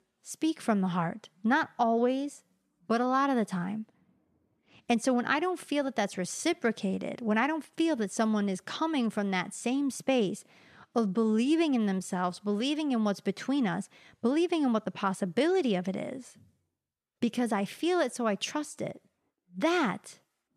Speak from the heart, not always, but a lot of the time. And so, when I don't feel that that's reciprocated, when I don't feel that someone is coming from that same space of believing in themselves, believing in what's between us, believing in what the possibility of it is, because I feel it, so I trust it, that